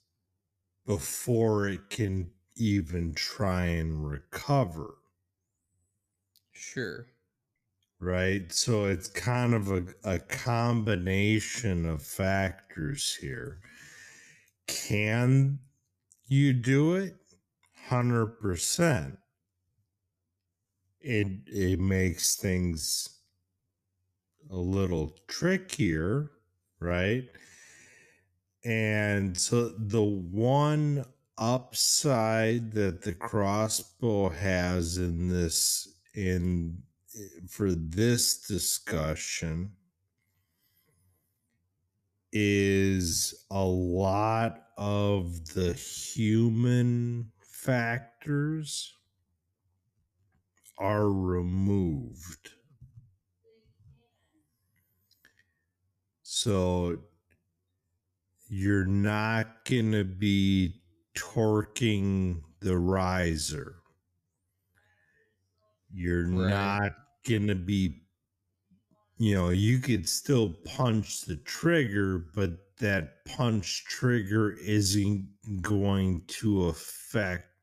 before it can even try and recover, sure, right. So it's kind of a, a combination of factors here. Can you do it? Hundred percent. It, it makes things a little trickier, right? And so the one upside that the crossbow has in this in for this discussion is a lot of the human factors are removed, so. You're not going to be torquing the riser. You're right. not going to be, you know, you could still punch the trigger, but that punch trigger isn't going to